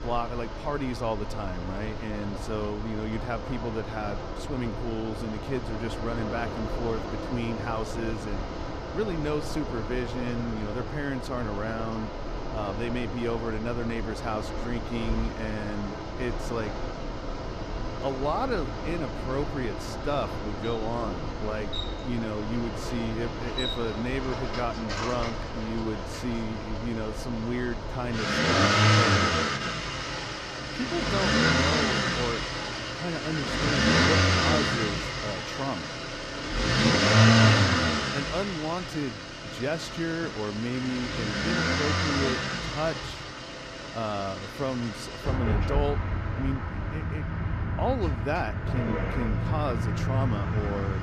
block like parties all the time, right? And so you know you'd have people that had swimming pools, and the kids are just running back and forth between houses, and really no supervision. You know their parents aren't around. Um, they may be over at another neighbor's house drinking, and it's like a lot of inappropriate stuff would go on, like you know, you would see if if a neighbor had gotten drunk, you would see you know, some weird kind of stuff. and people don't know or kind of understand what causes uh, trauma, you know, and an unwanted gesture or maybe an inappropriate touch uh, from from an adult I mean it, it all of that can can cause a trauma or